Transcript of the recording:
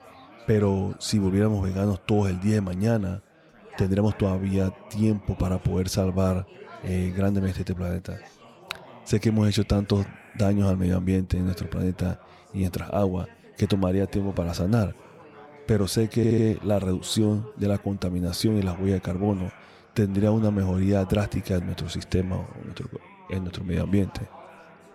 Pero si volviéramos veganos todos el día de mañana, tendremos todavía tiempo para poder salvar eh, grandemente este planeta. Sé que hemos hecho tantos. Daños al medio ambiente, en nuestro planeta y en nuestras aguas, que tomaría tiempo para sanar. Pero sé que la reducción de la contaminación y las huellas de carbono tendría una mejoría drástica en nuestro sistema, en nuestro medio ambiente,